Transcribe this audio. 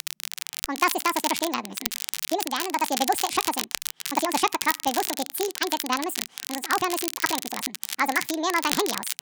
Und das ist das, was wir verstehen lernen müssen. Wir müssen lernen, dass wir bewusste Schöpfer sind und dass wir unsere Schöpferkraft bewusst und gezielt einsetzen lernen müssen und uns aufhören müssen, ablenken zu lassen. Also mach viel mehr mal dein Handy aus.